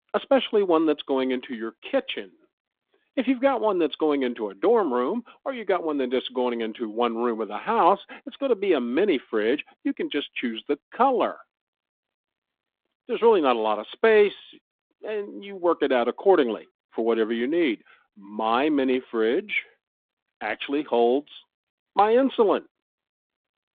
especially one that's going into your kitchen if you've got one that's going into a dorm room, or you've got one that's just going into one room of the house, it's going to be a mini fridge. You can just choose the color. There's really not a lot of space, and you work it out accordingly for whatever you need. My mini fridge actually holds my insulin,